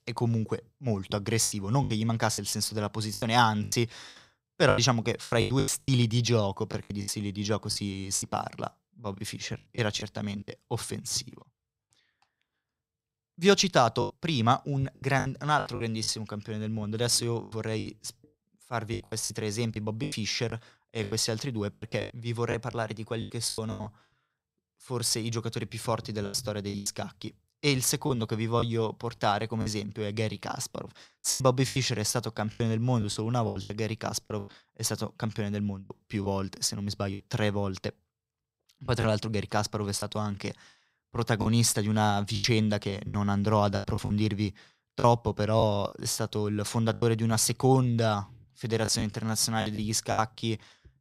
È comunque molto aggressivo, non che gli mancasse il senso della posizione, anzi, però, diciamo che fra i due stili di gioco, perché di stili di gioco si, si parla, Bobby Fischer era certamente offensivo. Vi ho citato prima un, gran, un altro grandissimo campione del mondo, adesso io vorrei farvi questi tre esempi: Bobby Fischer e questi altri due, perché vi vorrei parlare di quelli che sono forse i giocatori più forti della storia degli scacchi. E il secondo che vi voglio portare come esempio è Garry Kasparov. Se Bobby Fischer è stato campione del mondo solo una volta, Garry Kasparov è stato campione del mondo più volte, se non mi sbaglio tre volte. Poi, tra l'altro, Garry Kasparov è stato anche protagonista di una vicenda che non andrò ad approfondirvi troppo, però, è stato il fondatore di una seconda Federazione Internazionale degli Scacchi